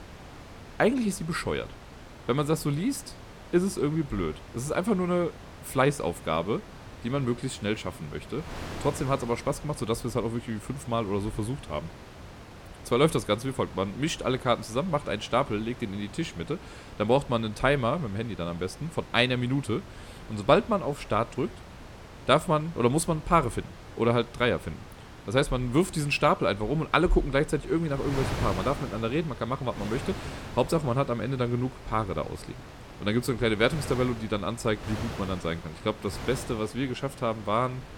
Eigentlich ist sie bescheuert. Wenn man das so liest. Ist es irgendwie blöd. Es ist einfach nur eine Fleißaufgabe, die man möglichst schnell schaffen möchte. Trotzdem hat es aber Spaß gemacht, so dass wir es halt auch wirklich fünfmal oder so versucht haben. Zwar läuft das Ganze wie folgt. Man mischt alle Karten zusammen, macht einen Stapel, legt den in die Tischmitte. Da braucht man einen Timer, mit dem Handy dann am besten, von einer Minute. Und sobald man auf Start drückt, darf man, oder muss man Paare finden. Oder halt Dreier finden. Das heißt, man wirft diesen Stapel einfach um und alle gucken gleichzeitig irgendwie nach irgendwelchen Paaren. Man darf miteinander reden, man kann machen, was man möchte. Hauptsache, man hat am Ende dann genug Paare da auslegen. Und dann gibt es eine kleine Wertungstabelle, die dann anzeigt, wie gut man dann sein kann. Ich glaube, das Beste, was wir geschafft haben, waren,